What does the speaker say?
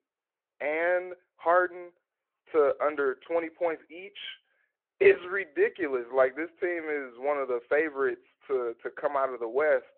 and Harden. To under 20 points each is ridiculous. Like, this team is one of the favorites to, to come out of the West,